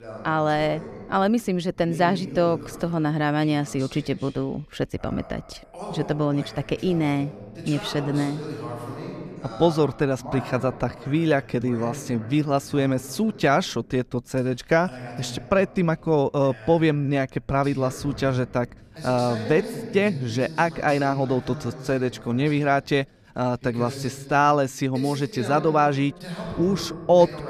ale, ale myslím, že ten zážitok z toho nahrávania si určite budú všetci pamätať. Že to bolo niečo také iné, nevšedné. A pozor, teraz prichádza tá chvíľa, kedy vlastne vyhlasujeme súťaž o tieto CD. Ešte predtým, ako poviem nejaké pravidlá súťaže, tak vedzte, že ak aj náhodou toto CD nevyhráte, tak vlastne stále si ho môžete zadovážiť už od